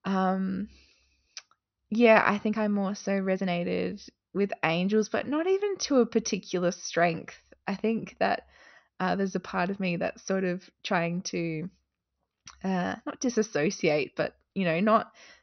yeah, I think I more so resonated with angels, but not even to a particular strength. I think that uh, there's a part of me that's sort of trying to uh, not disassociate, but you know, not